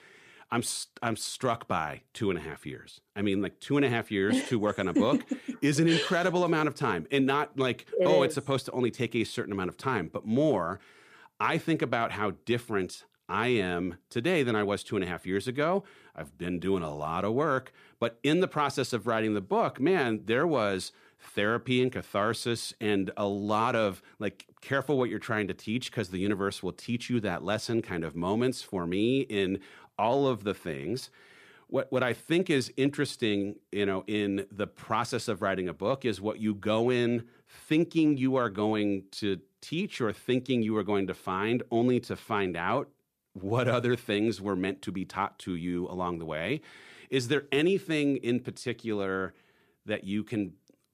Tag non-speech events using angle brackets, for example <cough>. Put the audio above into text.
I'm, I'm struck by two and a half years. I mean, like, two and a half years to work on a book <laughs> is an incredible amount of time, and not like, it oh, is. it's supposed to only take a certain amount of time, but more, I think about how different. I am today than I was two and a half years ago. I've been doing a lot of work, but in the process of writing the book, man, there was therapy and catharsis and a lot of like careful what you're trying to teach because the universe will teach you that lesson, kind of moments for me, in all of the things. What, what I think is interesting, you know, in the process of writing a book is what you go in thinking you are going to teach or thinking you are going to find only to find out. What other things were meant to be taught to you along the way? Is there anything in particular that you can